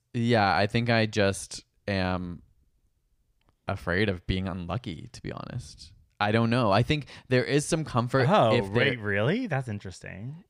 yeah, I think I just am afraid of being unlucky. To be honest, I don't know. I think there is some comfort. Oh, if wait, there, really? That's interesting.